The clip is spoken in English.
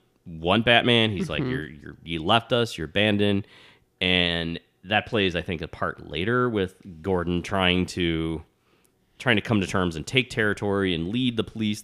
one batman he's mm-hmm. like you're, you're you left us you're abandoned and that plays i think a part later with gordon trying to trying to come to terms and take territory and lead the